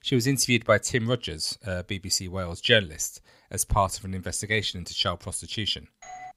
she was interviewed by Tim Rogers, a BBC Wales journalist, as part of an investigation into child prostitution.